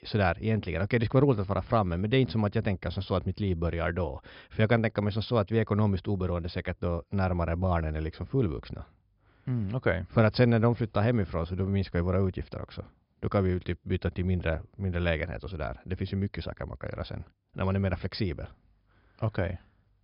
Sådär, egentligen. Okej, det skulle vara roligt att vara framme. Men det är inte som att jag tänker som så att mitt liv börjar då. För jag kan tänka mig som så att vi är ekonomiskt oberoende säkert närmare barnen är liksom fullvuxna. Mm, okay. För att sen när de flyttar hemifrån så då minskar ju våra utgifter också. Då kan vi ju typ byta till mindre, mindre lägenhet och sådär. Det finns ju mycket saker man kan göra sen. När man är mer flexibel. Okej. Okay.